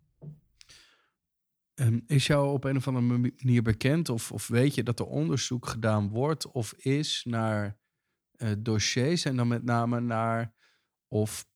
En is jou op een of andere manier bekend... Of, of weet je dat er onderzoek gedaan wordt... of is naar uh, dossiers... en dan met name naar... of